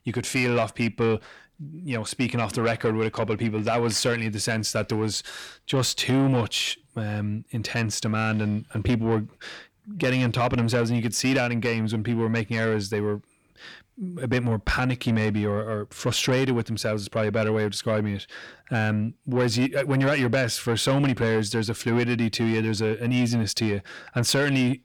you could feel off people, you know, speaking off the record with a couple of people. That was certainly the sense that there was just too much um, intense demand and, and people were getting on top of themselves. And you could see that in games when people were making errors, they were. A bit more panicky, maybe, or, or frustrated with themselves is probably a better way of describing it. Um, whereas you, when you're at your best, for so many players, there's a fluidity to you, there's a, an easiness to you. And certainly